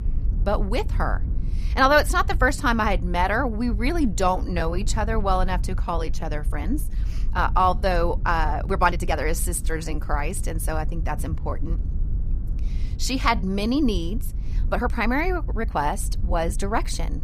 but with her. And although it's not the first time I had met her, we really don't know each other well enough to call each other friends. Uh, although uh, we're bonded together as sisters in Christ, and so I think that's important. She had many needs, but her primary request was direction